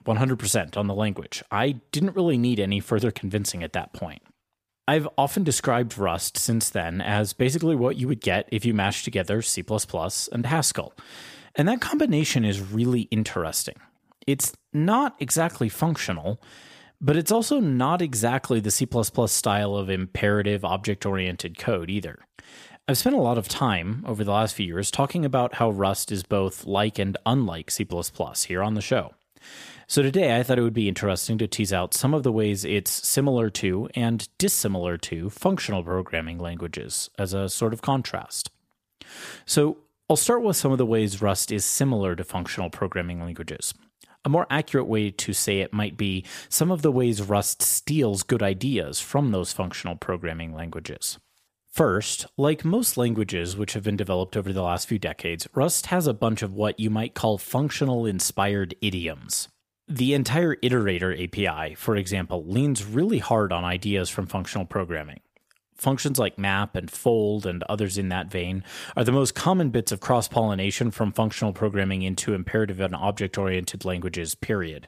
100% on the language. I didn't really need any further convincing at that point. I've often described Rust since then as basically what you would get if you mashed together C and Haskell. And that combination is really interesting. It's not exactly functional. But it's also not exactly the C style of imperative object oriented code either. I've spent a lot of time over the last few years talking about how Rust is both like and unlike C here on the show. So today I thought it would be interesting to tease out some of the ways it's similar to and dissimilar to functional programming languages as a sort of contrast. So I'll start with some of the ways Rust is similar to functional programming languages. A more accurate way to say it might be some of the ways Rust steals good ideas from those functional programming languages. First, like most languages which have been developed over the last few decades, Rust has a bunch of what you might call functional inspired idioms. The entire iterator API, for example, leans really hard on ideas from functional programming. Functions like map and fold and others in that vein are the most common bits of cross pollination from functional programming into imperative and object oriented languages, period.